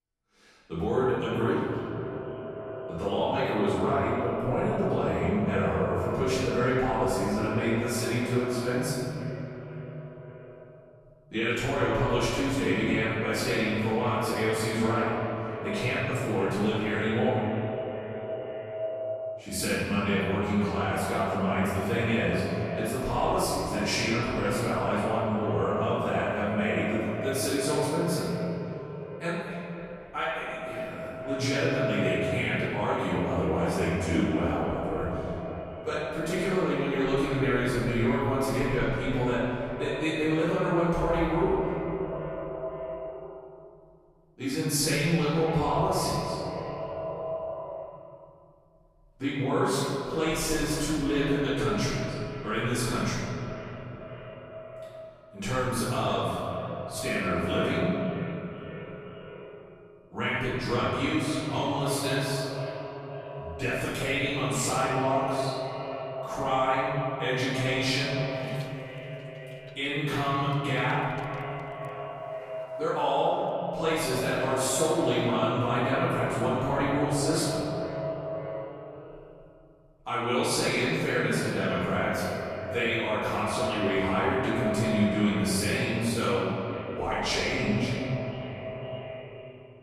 the board agreed that the lawmaker was right, but pointed the blame at her for pushing the very policies that have made the city too expensive. The editorial published Tuesday began by stating, for once, AOC's right they can't afford to live here anymore she said monday of working class gothamites the thing is it's the policies that she and her progressive allies want more of that have made the, the city so expensive and i legitimately they can't argue otherwise they do however but particularly when you're looking in areas of new york once again you have people that they, they, they live under one party rule these insane liberal policies the worst places to live in the countries or in this country in terms of standard of living rampant drug use homelessness defecating on sidewalks crime education income gap they're all Places that are solely run by Democrats, one party rule system. I will say, in fairness to Democrats, they are constantly rehired to continue doing the same. So, why change?